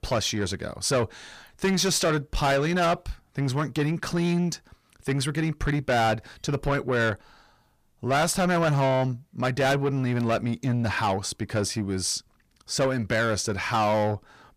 plus years ago so things just started piling up things weren't getting cleaned things were getting pretty bad to the point where last time i went home my dad wouldn't even let me in the house because he was so embarrassed at how